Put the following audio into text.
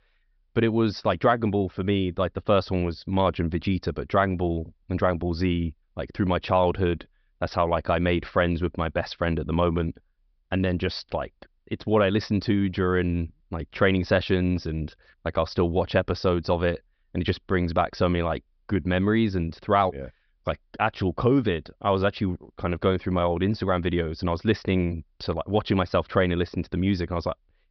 But it was like Dragon Ball for me. Like the first one was Marge and Vegeta. But Dragon Ball and Dragon Ball Z like through my childhood. That's how like I made friends with my best friend at the moment. And then just like it's what i listen to during like training sessions and like i'll still watch episodes of it and it just brings back so many like good memories and throughout yeah. like actual covid i was actually kind of going through my old instagram videos and i was listening to like watching myself train and listen to the music and i was like